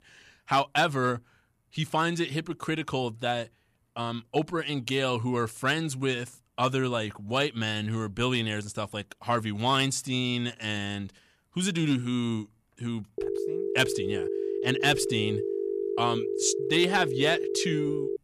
However, he finds it hypocritical that um, Oprah and Gayle, who are friends with other like white men who are billionaires and stuff like Harvey Weinstein and who's a dude who who Epstein Epstein yeah and Epstein um they have yet to